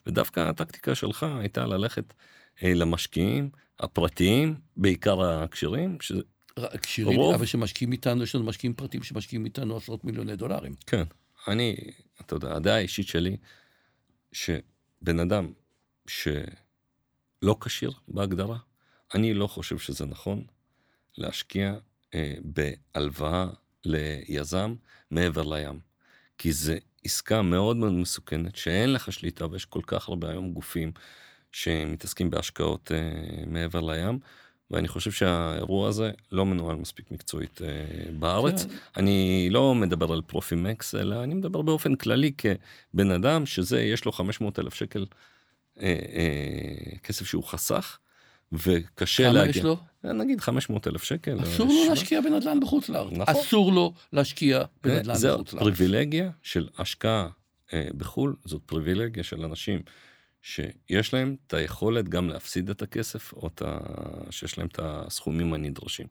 ודווקא הטקטיקה שלך הייתה ללכת למשקיעים הפרטיים, בעיקר ההקשרים, ש... ושמשקיעים איתנו, יש לנו משקיעים פרטיים שמשקיעים איתנו עשרות מיליוני דולרים. כן, אני, אתה יודע, הדעה האישית שלי, שבן אדם שלא כשיר בהגדרה, אני לא חושב שזה נכון להשקיע אה, בהלוואה ליזם מעבר לים. כי זו עסקה מאוד מאוד מסוכנת, שאין לך שליטה ויש כל כך הרבה היום גופים שמתעסקים בהשקעות אה, מעבר לים. ואני חושב שהאירוע הזה לא מנוהל מספיק מקצועית בארץ. Yeah. אני לא מדבר על פרופי מקס, אלא אני מדבר באופן כללי כבן אדם שזה, יש לו 500 אלף שקל אה, אה, כסף שהוא חסך, וקשה כמה להגיע. כמה יש לו? נגיד 500 אלף שקל. אסור לו להשקיע לא בנדלן בחוץ לארץ. נכון. אסור לו לא להשקיע בנדלן בחוץ לארץ. זה פריבילגיה של השקעה אה, בחו"ל, זאת פריבילגיה של אנשים. שיש להם את היכולת גם להפסיד את הכסף או שיש להם את הסכומים הנדרשים.